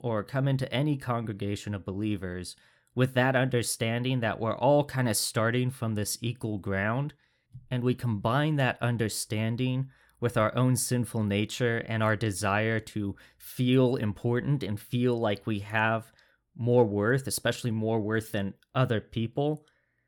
or come into any congregation of believers with that understanding that we're all kind of starting from this equal ground, and we combine that understanding with our own sinful nature and our desire to feel important and feel like we have more worth, especially more worth than other people,